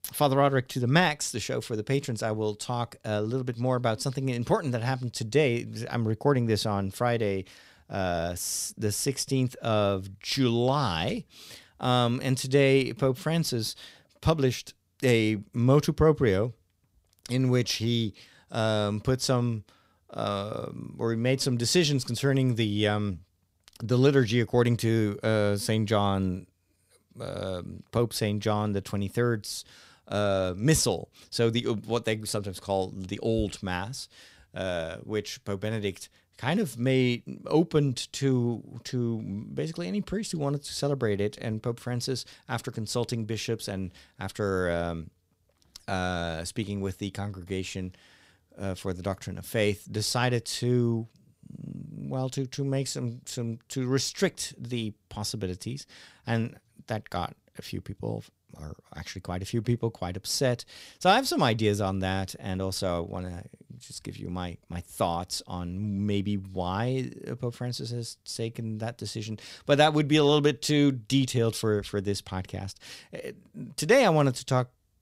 Father Roderick to the Max the show for the patrons. I will talk a little bit more about something important that happened today. I'm recording this on Friday, uh, the 16th of July, Um, and today Pope Francis published a motu proprio in which he um, put some uh, or he made some decisions concerning the um, the liturgy according to uh, Saint John. Um, Pope Saint John the Twenty uh, missal, so the what they sometimes call the old mass, uh, which Pope Benedict kind of made opened to to basically any priest who wanted to celebrate it, and Pope Francis, after consulting bishops and after um, uh, speaking with the Congregation uh, for the Doctrine of Faith, decided to. Well, to, to make some, some to restrict the possibilities, and that got a few people, or actually quite a few people, quite upset. So I have some ideas on that, and also I want to just give you my my thoughts on maybe why Pope Francis has taken that decision. But that would be a little bit too detailed for for this podcast uh, today. I wanted to talk